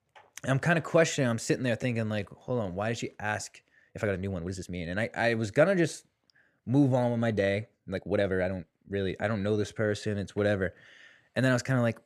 I'm kind of questioning. I'm sitting there thinking like, "Hold on, why did she ask if I got a new one? What does this mean?" And I, I was going to just move on with my day, like whatever. I don't really I don't know this person, it's whatever. And then I was kind of like,